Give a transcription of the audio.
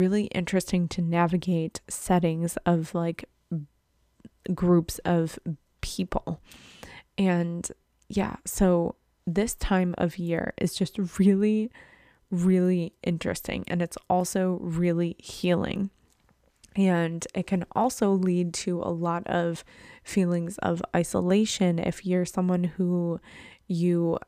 interesting to navigate settings of like b- groups of people and yeah so this time of year is just really really interesting and it's also really healing and it can also lead to a lot of feelings of isolation if you're someone who you